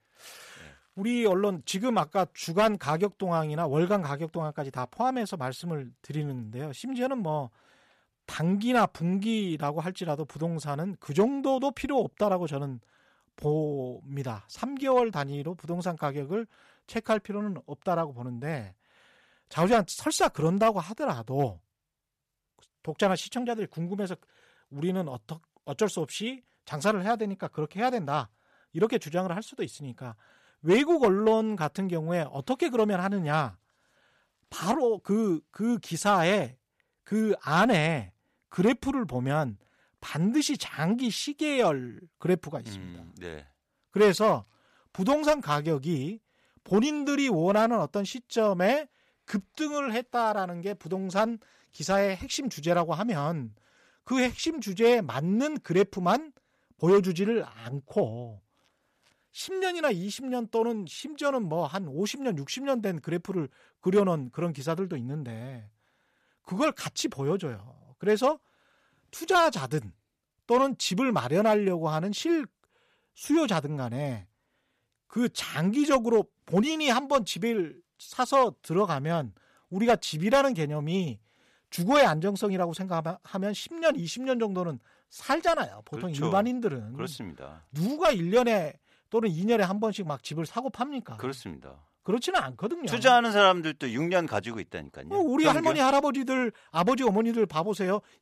우리 언론 지금 아까 주간 가격 동향이나 월간 가격 동향까지 다 포함해서 말씀을 드리는데요 심지어는 뭐~ 단기나 분기라고 할지라도 부동산은 그 정도도 필요 없다라고 저는 봅니다 (3개월) 단위로 부동산 가격을 체크할 필요는 없다라고 보는데 자, 설사 그런다고 하더라도 독자나 시청자들이 궁금해서 우리는 어쩔 수 없이 장사를 해야 되니까 그렇게 해야 된다. 이렇게 주장을 할 수도 있으니까 외국 언론 같은 경우에 어떻게 그러면 하느냐. 바로 그, 그 기사에 그 안에 그래프를 보면 반드시 장기 시계열 그래프가 있습니다. 음, 네. 그래서 부동산 가격이 본인들이 원하는 어떤 시점에 급등을 했다라는 게 부동산 기사의 핵심 주제라고 하면 그 핵심 주제에 맞는 그래프만 보여주지를 않고 10년이나 20년 또는 심지어는 뭐한 50년, 60년 된 그래프를 그려놓은 그런 기사들도 있는데 그걸 같이 보여줘요. 그래서 투자자든 또는 집을 마련하려고 하는 실수요자든 간에 그 장기적으로 본인이 한번 집을 사서 들어가면 우리가 집이라는 개념이 주거의 안정성이라고 생각하면 10년, 20년 정도는 살잖아요. 보통 그렇죠. 일반인들은. 그렇습니다. 누가 1년에 또는 2년에 한 번씩 막 집을 사고 팝니까? 그렇습니다. 그렇지는 않거든요. 투자하는 사람들도 6년 가지고 있다니까요. 어, 우리 평균? 할머니, 할아버지들, 아버지, 어머니들 봐보세요.